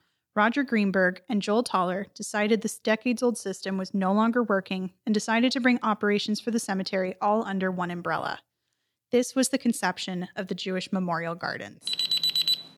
Roger Greenberg and Joel Toller decided this decades old system was no longer working and decided to bring operations for the cemetery all under one umbrella. This was the conception of the Jewish Memorial Gardens.